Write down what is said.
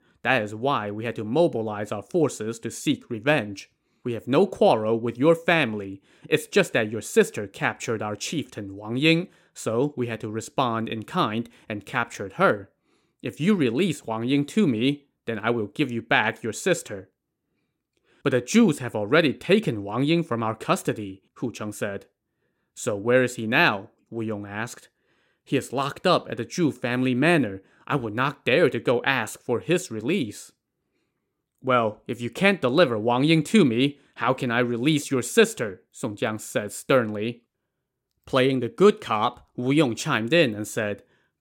That is why we had to mobilize our forces to seek revenge. We have no quarrel with your family. It's just that your sister captured our chieftain Wang Ying." So we had to respond in kind and captured her. If you release Wang Ying to me, then I will give you back your sister. But the Jews have already taken Wang Ying from our custody, Hu Cheng said. So where is he now? Wu Yong asked. He is locked up at the Zhu family manor. I would not dare to go ask for his release. Well, if you can't deliver Wang Ying to me, how can I release your sister? Song Jiang said sternly. Playing the good cop, Wu Yong chimed in and said,